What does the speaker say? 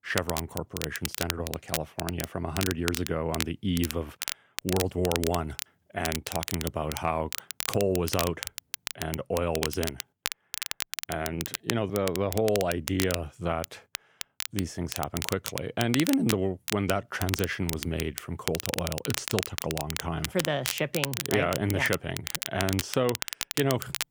Chevron Corporation, Standard Oil of California, from 100 years ago on the eve of World War I, and talking about how coal was out and oil was in. And you know the the whole idea that these things happen quickly, and even in the when that transition was made from coal to oil, it still took a long time for the shipping. Right? Yeah, in the yeah. shipping, and so you know,